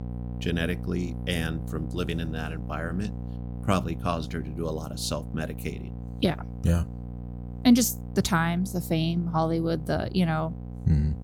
genetically and from living in that environment probably caused her to do a lot of self-medicating yeah yeah and just the times, the fame, Hollywood, the you know, mm.